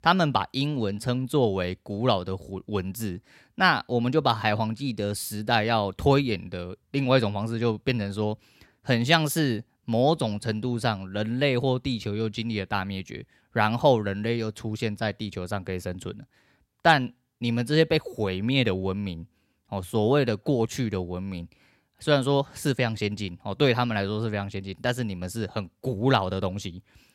他们把英文称作为古老的文文字，那我们就把《海皇记的时代要推演的另外一种方式，就变成说，很像是。某种程度上，人类或地球又经历了大灭绝，然后人类又出现在地球上可以生存了。但你们这些被毁灭的文明，哦，所谓的过去的文明，虽然说是非常先进哦，对他们来说是非常先进，但是你们是很古老的东西，